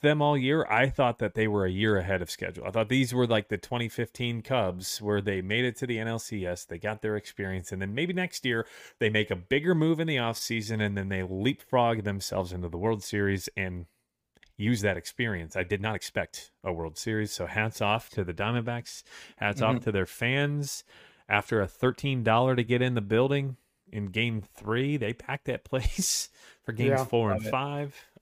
them all year. I thought that they were a year ahead of schedule. I thought these were like the 2015 Cubs where they made it to the NLCS. They got their experience and then maybe next year they make a bigger move in the offseason and then they leapfrog themselves into the World Series and use that experience. I did not expect a World Series. So hats off to the Diamondbacks. Hats mm-hmm. off to their fans. After a $13 to get in the building in game 3, they packed that place for games yeah, 4 and 5.